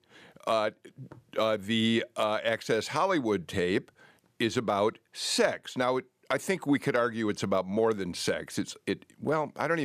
uh, uh, the uh, access hollywood tape is about sex now it, i think we could argue it's about more than sex it's it, well i don't